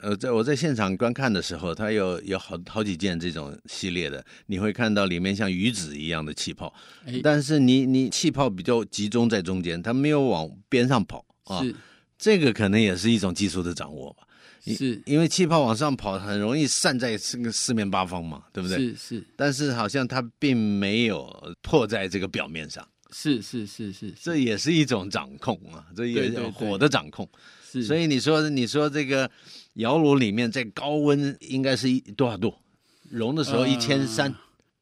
呃，在我在现场观看的时候，它有有好好几件这种系列的，你会看到里面像鱼子一样的气泡、欸，但是你你气泡比较集中在中间，它没有往边上跑啊，这个可能也是一种技术的掌握吧，是，因为气泡往上跑很容易散在四四面八方嘛，对不对？是是，但是好像它并没有破在这个表面上，是是是是,是，这也是一种掌控啊，这也是火的掌控。對對對掌控是所以你说，你说这个窑炉里面在高温，应该是一多少度熔的时候一千三